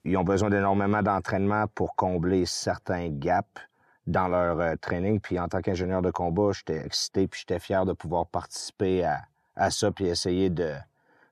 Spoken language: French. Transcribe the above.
ils ont besoin d'énormément d'entraînement pour combler certains gaps dans leur euh, training. Puis, en tant qu'ingénieur de combat, j'étais excité puis j'étais fier de pouvoir participer à à ça, puis essayer de